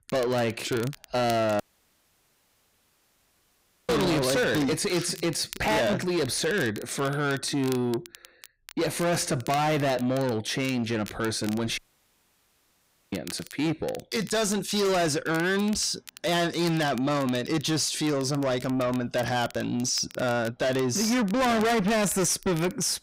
but like, true. Uh, totally you know, absurd. Like the, it's it's it's patently yeah. absurd for her to, yeah, for us to buy that moral change in a person when she's billions of people. It doesn't feel as earned. And in that moment, it just feels like a moment that happens. Uh, that is. You're blowing yeah. right past the sp-